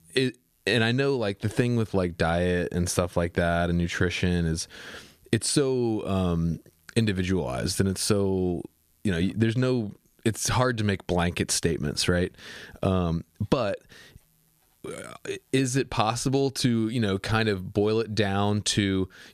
it and i know like the thing with like diet and stuff like that and nutrition is it's so um individualized and it's so you know there's no it's hard to make blanket statements right um but is it possible to you know kind of boil it down to